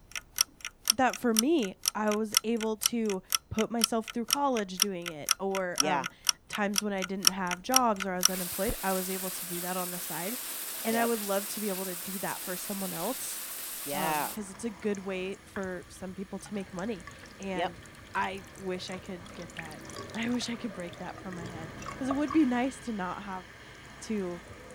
That for me, I was able to put myself through college doing it. Or um, yeah Times when I didn't have jobs or I was unemployed, I was able to do that on the side. And yep. I would love to be able to do that for someone else. Yeah. Because um, it's a good way for some people to make money. And yep. I wish I could get that. I wish I could break that from my head. Because it would be nice to not have to